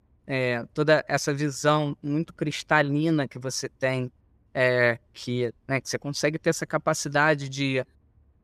É, toda essa visão muito cristalina que você tem é, que, né, que você consegue ter essa capacidade de,